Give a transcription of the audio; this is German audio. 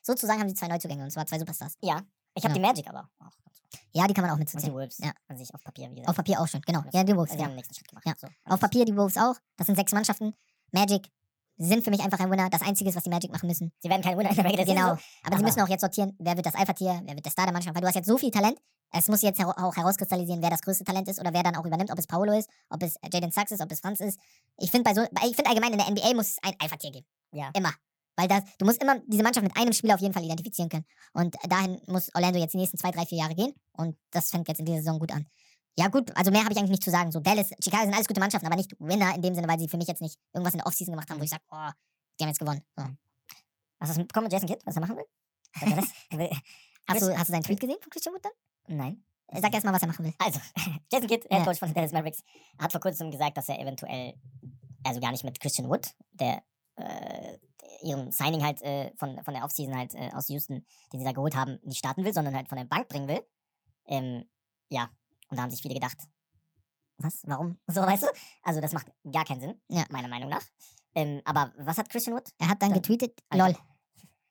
sozusagen haben sie zwei Neuzugänge und zwar zwei Superstars. Ja, ich habe genau. die Magic aber auch. Ja, die kann man auch mitzuziehen. Und die Wolves. Ja. an sich auf Papier, wie gesagt. Auf Papier auch schön. Genau. Das ja, die Wolves also ja haben den nächsten genau. Schritt gemacht, ja. so. Anders. Auf Papier die Wolves auch. Das sind sechs Mannschaften. Magic sind für mich einfach ein Winner, das einzige ist, was die Magic machen müssen. Sie werden keine Winner in der Regular genau. Season. So. Aber, Aber sie müssen auch jetzt sortieren, wer wird das Alpha Tier, wer wird der Star der Mannschaft, weil du hast jetzt so viel Talent. Es muss jetzt auch herauskristallisieren, wer das größte Talent ist oder wer dann auch übernimmt, ob es Paolo ist ob es Jaden Sachs ist, ob es Franz ist. Ich finde bei so, ich finde allgemein in der NBA muss es ein Alphatier geben. Ja. Immer. Weil das, du musst immer diese Mannschaft mit einem Spieler auf jeden Fall identifizieren können. Und dahin muss Orlando jetzt die nächsten zwei, drei, vier Jahre gehen. Und das fängt jetzt in dieser Saison gut an. Ja, gut. Also mehr habe ich eigentlich nicht zu sagen. So Dallas, Chicago sind alles gute Mannschaften, aber nicht Winner in dem Sinne, weil sie für mich jetzt nicht irgendwas in der Offseason gemacht haben, mhm. wo ich sage, oh, die haben jetzt gewonnen. So. Was ist das mit Jason Kidd, was er machen will? hast du, hast du seinen Tweet gesehen von Christian Wood dann? Nein. Sag erst mal, was er machen will. Also Jason Kidd, Head Coach ja. von den Dallas Mavericks, hat vor kurzem gesagt, dass er eventuell, also gar nicht mit Christian Wood, der äh, ihrem Signing halt äh, von von der Offseason halt äh, aus Houston den sie da geholt haben nicht starten will sondern halt von der Bank bringen will ähm, ja und da haben sich viele gedacht was warum so weißt du also das macht gar keinen Sinn ja. meiner Meinung nach ähm, aber was hat Christian Wood er hat dann, dann? getweetet ah, lol kann.